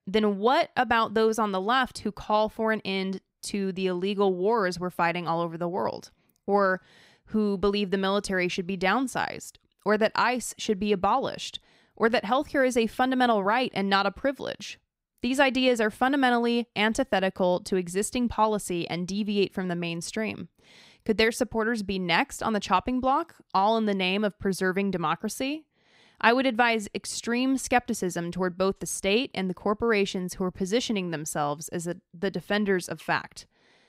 then what about those on the left who call for an end to the illegal wars we're fighting all over the world, or who believe the military should be downsized, or that ICE should be abolished, or that healthcare is a fundamental right and not a privilege? These ideas are fundamentally antithetical to existing policy and deviate from the mainstream. Could their supporters be next on the chopping block, all in the name of preserving democracy? I would advise extreme skepticism toward both the state and the corporations who are positioning themselves as a, the defenders of fact.